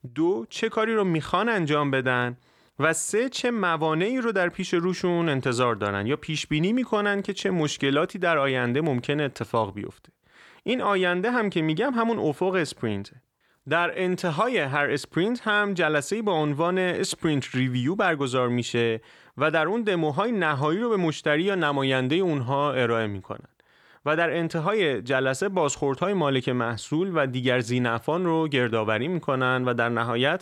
دو چه کاری رو میخوان انجام بدن و سه چه موانعی رو در پیش روشون انتظار دارن یا پیش بینی میکنن که چه مشکلاتی در آینده ممکن اتفاق بیفته این آینده هم که میگم همون افق اسپرینت در انتهای هر اسپرینت هم جلسه با عنوان اسپرینت ریویو برگزار میشه و در اون دموهای نهایی رو به مشتری یا نماینده اونها ارائه میکنن و در انتهای جلسه بازخوردهای مالک محصول و دیگر زینفان رو گردآوری میکنن و در نهایت